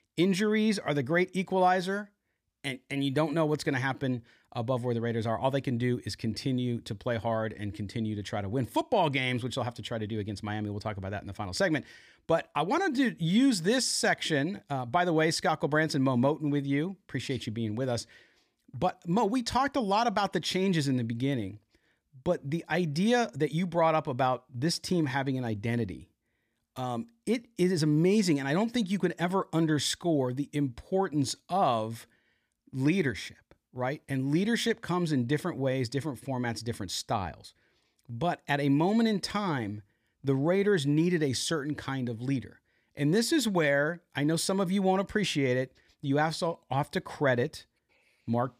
Injuries are the great equalizer. And, and you don't know what's going to happen above where the Raiders are. All they can do is continue to play hard and continue to try to win football games, which they'll have to try to do against Miami. We'll talk about that in the final segment. But I wanted to use this section. Uh, by the way, Scott Cobran's and Mo Moten with you. Appreciate you being with us. But Mo, we talked a lot about the changes in the beginning. But the idea that you brought up about this team having an identity, um, it, it is amazing. And I don't think you could ever underscore the importance of leadership right and leadership comes in different ways different formats different styles but at a moment in time the raiders needed a certain kind of leader and this is where i know some of you won't appreciate it you have to credit mark